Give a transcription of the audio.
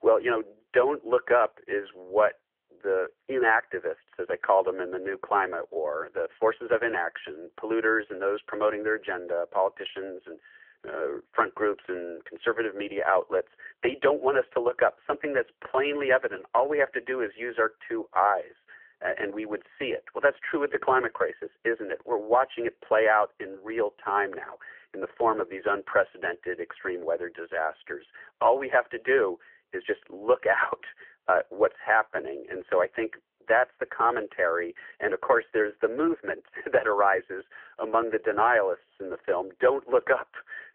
Well, you know, don't look up is what the inactivists, as I call them in the new climate war, the forces of inaction, polluters and those promoting their agenda, politicians and uh, front groups and conservative media outlets, they don't want us to look up. Something that's plainly evident. All we have to do is use our two eyes. And we would see it. Well, that's true with the climate crisis, isn't it? We're watching it play out in real time now in the form of these unprecedented extreme weather disasters. All we have to do is just look out at uh, what's happening. And so I think that's the commentary. And of course, there's the movement that arises among the denialists in the film. Don't look up.